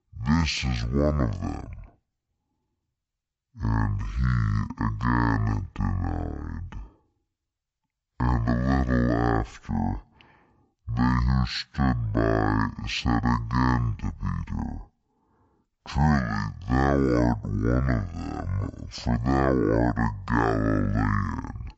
This is one of them. And he again denied. And a little after, they who stood by said again to Peter, Truly thou art one of them, for thou art a Galilean,